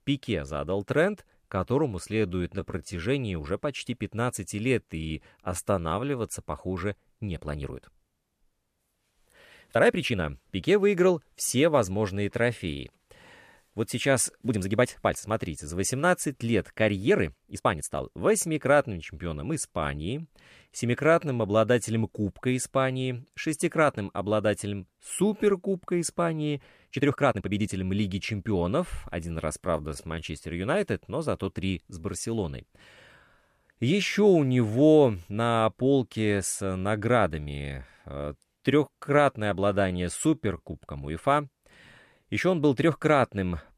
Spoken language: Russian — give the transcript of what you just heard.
Пике задал тренд, которому следует на протяжении уже почти 15 лет и останавливаться, похоже, не планируют. Вторая причина. Пике выиграл все возможные трофеи. Вот сейчас будем загибать пальцы. Смотрите, за 18 лет карьеры испанец стал восьмикратным чемпионом Испании, семикратным обладателем Кубка Испании, шестикратным обладателем Суперкубка Испании, четырехкратным победителем Лиги чемпионов. Один раз, правда, с Манчестер Юнайтед, но зато три с Барселоной. Еще у него на полке с наградами трехкратное обладание Суперкубком УЕФА. Еще он был трехкратным